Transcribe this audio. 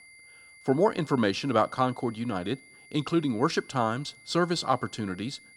For more information about Concord United, Including worship times, service opportunities,